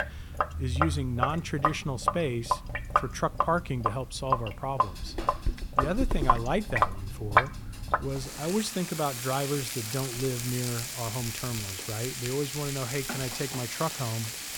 is using non-traditional space for truck parking to help solve our problems. The other thing I like that one for was I always think about drivers that don't live near our home terminals, right? They always want to know, hey, can I take my truck home?